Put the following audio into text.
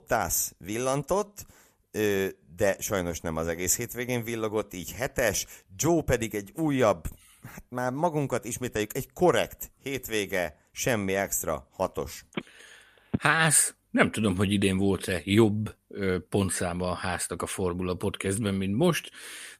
villantott, Ö- de sajnos nem az egész hétvégén villogott, így hetes. Joe pedig egy újabb, hát már magunkat ismételjük, egy korrekt hétvége, semmi extra hatos. Ház, nem tudom, hogy idén volt-e jobb pontszáma a háznak a formula podcastben, mint most,